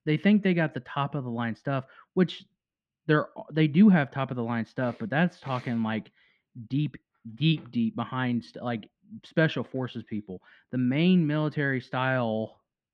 they think they got the top of the line stuff which they're they do have top of the line stuff but that's talking like deep deep deep behind st- like special forces people, the main military style